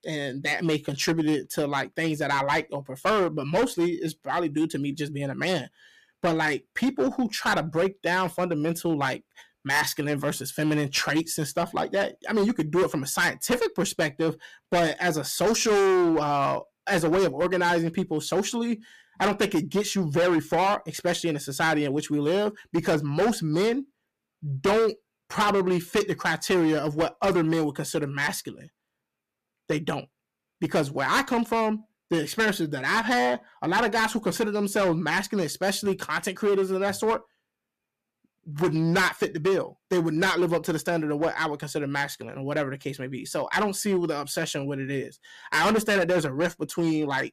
and that may contribute it to like things that I like or prefer, but mostly it's probably due to me just being a man. But like people who try to break down fundamental, like masculine versus feminine traits and stuff like that. I mean, you could do it from a scientific perspective, but as a social, uh, as a way of organizing people socially, I don't think it gets you very far, especially in a society in which we live because most men don't Probably fit the criteria of what other men would consider masculine, they don't because where I come from, the experiences that I've had, a lot of guys who consider themselves masculine, especially content creators of that sort, would not fit the bill. They would not live up to the standard of what I would consider masculine or whatever the case may be, so I don't see what the obsession with it is. I understand that there's a rift between